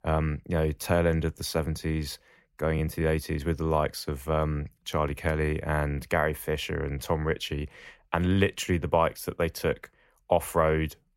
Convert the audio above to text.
um, you know, tail end of the 70s going into the 80s with the likes of um, Charlie Kelly and Gary Fisher and Tom Ritchie. And literally the bikes that they took off road